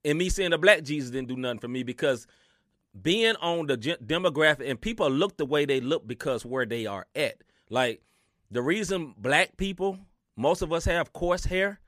And me seeing a black Jesus didn't do nothing for me because being on the gem- demographic and people look the way they look because where they are at. Like the reason black people, most of us have coarse hair